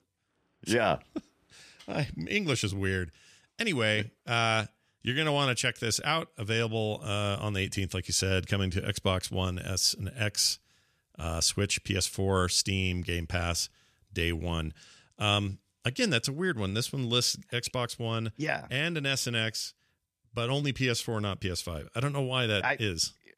Yeah, English is weird. Anyway, uh, you're gonna want to check this out. Available uh, on the 18th, like you said, coming to Xbox One S and X, uh, Switch, PS4, Steam, Game Pass, Day One. Um, again, that's a weird one. This one lists Xbox One, yeah. and an S and X, but only PS4, not PS5. I don't know why that I, is.